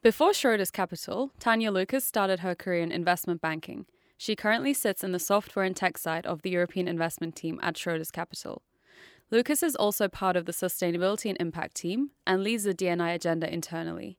Before Schroeder's Capital, Tanya Lucas started her career in investment banking. She currently sits in the software and tech side of the European investment team at Schroeder's Capital. Lucas is also part of the sustainability and impact team and leads the D&I agenda internally,